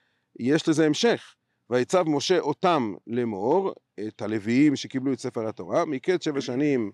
יש לזה המשך. ויצב משה אותם לאמור, את הלוויים שקיבלו את ספר התורה, מקץ שבע שנים